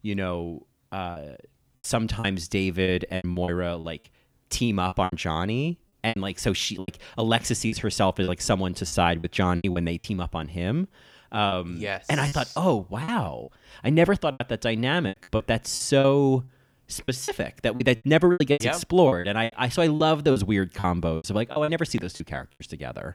you know, uh, sometimes David and Moira like team up on Johnny. And like, so she, like, Alexis sees herself as like someone to side with Johnny when they team up on him. Um, yes. And I thought, oh, wow. I never thought about that dynamic, but that's so specific that we, that never really gets yep. explored. And I, I, so I love those weird combos of like, oh, I never see those two characters together